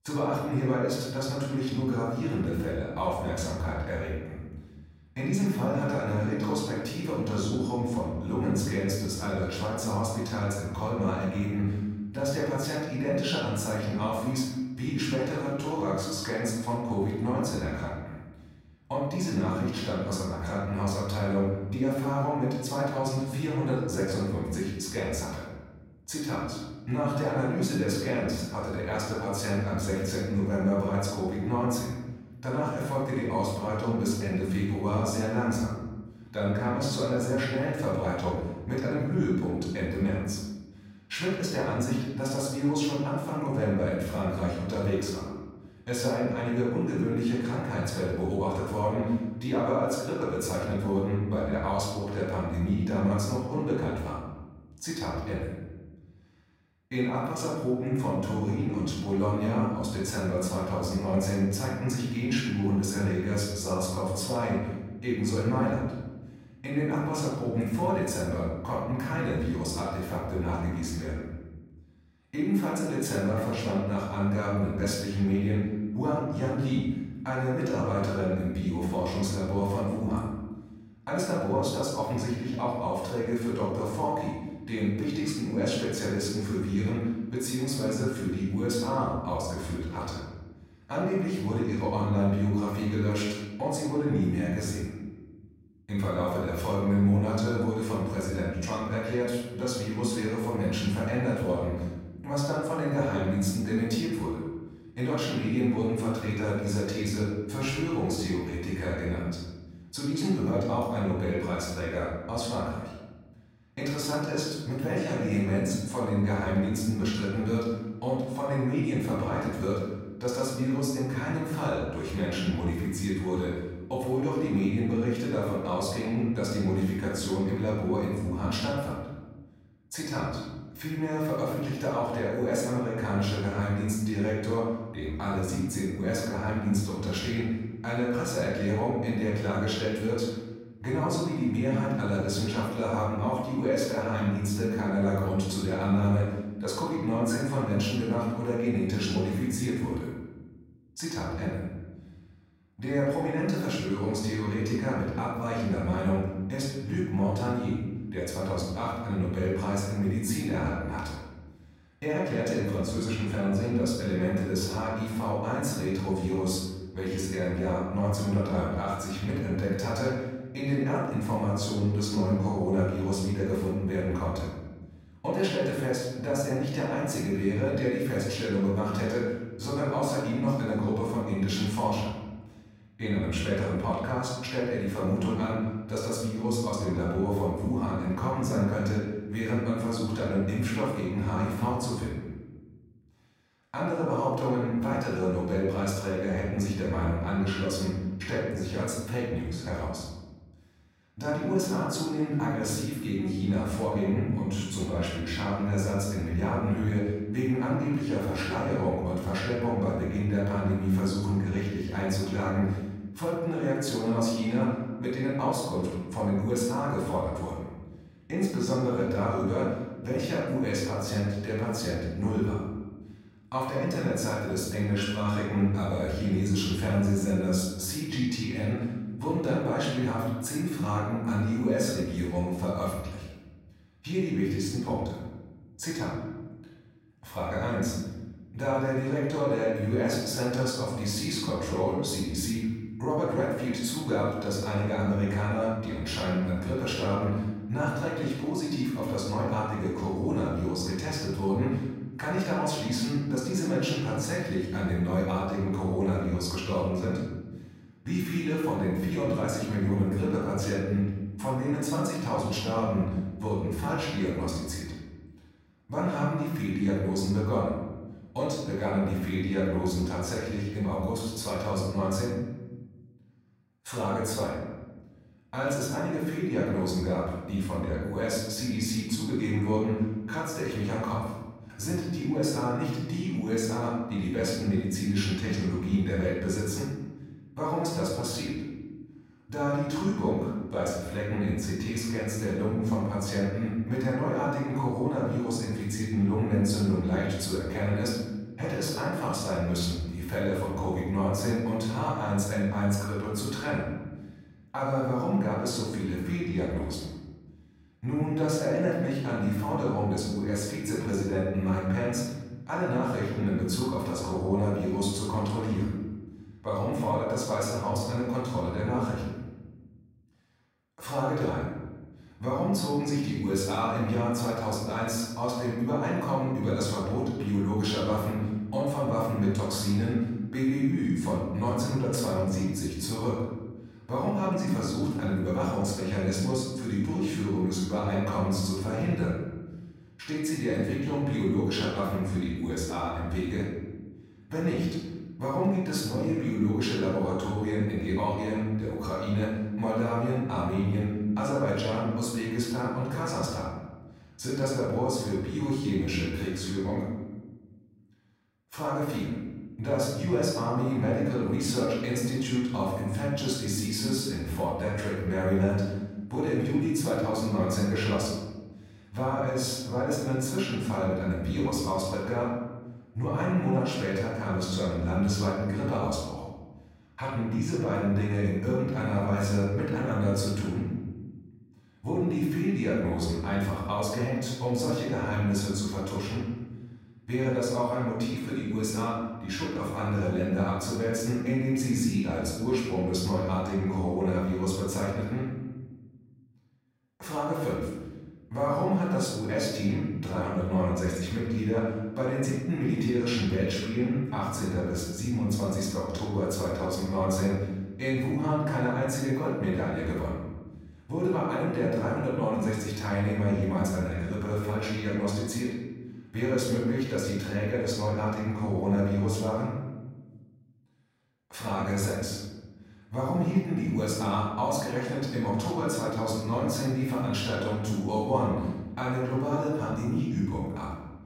Zu beachten hierbei ist, dass natürlich nur gravierende Fälle Aufmerksamkeit erregten. In diesem Fall hatte eine retrospektive Untersuchung von Lungenscans des Albert-Schweitzer-Hospitals in Colmar ergeben, dass der Patient identische Anzeichen aufwies, wie spätere Thorax-Scans von Covid-19 erkrankten. Und diese Nachricht stammt aus einer Krankenhausabteilung, die Erfahrung mit 2456 Scans hatte. Zitat Nach der Analyse der Scans hatte der erste Patient am 16. November bereits Covid-19. Danach erfolgte die Ausbreitung bis Ende Februar sehr langsam. Dann kam es zu einer sehr schnellen Verbreitung mit einem Höhepunkt Ende März. Schmidt ist der Ansicht, dass das Virus schon Anfang November in Frankreich unterwegs war. Es seien einige ungewöhnliche Krankheitsfälle beobachtet worden, die aber als Grippe bezeichnet wurden, weil der Ausbruch der Pandemie damals noch unbekannt war. Zitat Ende. In Abwasserproben von Turin und Bologna aus Dezember 2019 zeigten sich Genspuren des Erregers SARS-CoV-2 ebenso in Mailand. In den Abwasserproben vor Dezember konnten keine Virusartefakte nachgewiesen werden. Ebenfalls im Dezember verschwand nach Angaben in westlichen Medien, Huang Yan Li, eine Mitarbeiterin im Bioforschungslabor von Wuhan. Eines Labors, das offensichtlich auch Aufträge für Dr. Forky, den wichtigsten US-Spezialisten für Viren bzw. für die USA, ausgeführt hatte. Angeblich wurde ihre Online-Biografie gelöscht und sie wurde nie mehr gesehen. Im Verlaufe der folgenden Monate wurde von Präsident Trump erklärt, das Virus wäre vom Menschen verändert worden, was dann von den Geheimdiensten dementiert wurde. In deutschen Medien wurden Vertreter dieser These Verschwörungstheoretiker genannt. Zu diesen gehört auch ein Nobelpreisträger aus Frankreich. Interessant ist, mit welcher Vehemenz von den Geheimdiensten bestritten wird und von den Medien verbreitet wird, dass das Virus in keinem Fall durch Menschen modifiziert wurde, obwohl doch die Medienberichte davon ausgingen, dass die Modifikation im Labor in Wuhan stattfand. Zitat vielmehr veröffentlichte auch der US-amerikanische Geheimdienstdirektor, dem alle 17 US-Geheimdienste unterstehen, eine Presseerklärung, in der klargestellt wird, genauso wie die Mehrheit aller Wissenschaftler haben auch die US-Geheimdienste keinerlei Grund zu der Annahme, dass Covid-19 von Menschen gemacht oder genetisch modifiziert wurde. Zitat Ende. Der prominente Verschwörungstheoretiker mit abweichender Meinung ist Luc Montagnier der 2008 einen Nobelpreis in Medizin erhalten hatte. Er erklärte im französischen Fernsehen, dass Elemente des HIV-1-Retrovirus, welches er im Jahr 1983 mitentdeckt hatte, in den Erbinformationen des neuen Coronavirus wiedergefunden werden konnte. Und er stellte fest, dass er nicht der Einzige wäre, der die Feststellung gemacht hätte, sondern außer ihm noch eine Gruppe von indischen Forschern. In einem späteren Podcast stellt er die Vermutung an, dass das Virus aus dem Labor von Wuhan entkommen sein könnte, während man versuchte, einen Impfstoff gegen HIV zu finden. Andere Behauptungen, weitere Nobelpreisträger hätten sich der Meinung angeschlossen, stellten sich als Fake News heraus. Da die USA zunehmend aggressiv gegen China vorgingen und zum Beispiel Schadenersatz in Milliardenhöhe wegen angeblicher Verschleierung und Verschleppung bei Beginn der Pandemie versuchen gerichtlich einzuklagen, folgten Reaktionen aus China, mit denen Auskunft von den USA gefordert wurden. Insbesondere darüber, welcher US-Patient der Patient null war. Auf der Internetseite des englischsprachigen, aber chinesischen Fernsehsenders CGTN wurden dann beispielhaft zehn Fragen an die US-Regierung veröffentlicht. Hier die wichtigsten Punkte. Zitat. Frage 1. Da der Direktor der US Centers of Disease Control, CDC, Robert Redfield zugab, dass einige Amerikaner, die anscheinend an Grippe starben, nachträglich positiv auf das neuartige Coronavirus getestet wurden, kann ich daraus schließen, dass diese Menschen tatsächlich an dem neuartigen Coronavirus gestorben sind? Wie viele von den 34 Millionen Grippepatienten, von denen 20.000 starben, wurden falsch diagnostiziert? Wann haben die Fehldiagnosen begonnen? Und begannen die Fehldiagnosen tatsächlich im August 2019? Frage 2: Als es einige Fehldiagnosen gab, die von der US-CDC zugegeben wurden, kratzte ich mich am Kopf. Sind die USA nicht die USA, die die besten medizinischen Technologien der Welt besitzen? Warum ist das passiert? Da die Trübung, weiße Flecken in CT-Scans der Lungen von Patienten mit der neuartigen Coronavirus-infizierten Lungenentzündung, leicht zu erkennen ist, Hätte es einfach sein müssen, die Fälle von Covid-19 und H1N1-Grippe zu trennen. Aber warum gab es so viele Fehldiagnosen? Nun, das erinnert mich an die Forderung des US-Vizepräsidenten Mike Pence, alle Nachrichten in Bezug auf das Coronavirus zu kontrollieren. Warum fordert das Weiße Haus eine Kontrolle der Nachrichten? Frage 3 Warum zogen sich die USA im Jahr 2001 aus dem Übereinkommen über das Verbot biologischer Waffen und von Waffen mit Toxinen (BWÜ) von 1972 zurück? Warum haben sie versucht, einen Überwachungsmechanismus für die Durchführung des Übereinkommens zu verhindern? Steht sie der Entwicklung biologischer Waffen für die USA im Wege? Wenn nicht, warum gibt es neue biologische Laboratorien in Georgien, der Ukraine, Moldawien, Armenien? Aserbaidschan, Usbekistan und Kasachstan. Sind das Labors für biochemische Kriegsführung? Frage 4. Das US Army Medical Research Institute of Infectious Diseases in Fort Detrick, Maryland, wurde im Juli 2019 geschlossen. War es, weil es einen Zwischenfall mit einem Virusaustritt gab? Nur einen Monat später kam es zu einem landesweiten Grippeausbruch. Hatten diese beiden Dinge in irgendeiner Weise miteinander zu tun? Wurden die Fehldiagnosen einfach ausgeheckt, um solche Geheimnisse zu vertuschen? Wäre das auch ein Motiv für die USA, die Schuld auf andere Länder abzuwälzen, indem sie sie als Ursprung des neuartigen Coronavirus bezeichneten? Frage 5. Warum hat das US-Team, 369 Mitglieder, bei den siebten militärischen Weltspielen, 18. bis 27. Oktober 2019, in Wuhan keine einzige Goldmedaille gewonnen? Wurde bei einem der 369 Teilnehmer jemals eine Grippe falsch diagnostiziert? Wäre es möglich, dass sie Träger des neuartigen Coronavirus waren? Frage 6. Warum hielten die USA ausgerechnet im Oktober 2019 die Veranstaltung 201, eine globale Pandemieübung, ab?